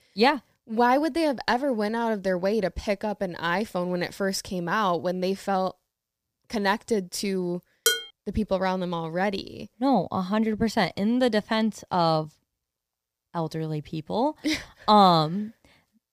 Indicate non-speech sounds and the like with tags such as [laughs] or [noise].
yeah why would they have ever went out of their way to pick up an iphone when it first came out when they felt connected to the people around them already. No, a hundred percent. In the defense of elderly people. [laughs] um,